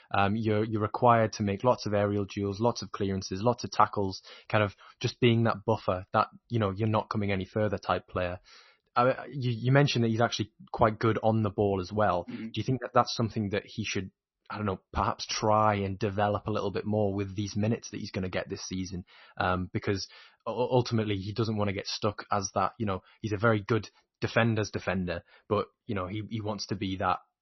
Um, you're, you're required to make lots of aerial duels, lots of clearances, lots of tackles, kind of just being that buffer that, you know, you're not coming any further type player. Uh, you, you mentioned that he's actually quite good on the ball as well. Mm-hmm. Do you think that that's something that he should I don't know. Perhaps try and develop a little bit more with these minutes that he's going to get this season, um, because ultimately he doesn't want to get stuck as that. You know, he's a very good defenders defender, but you know he he wants to be that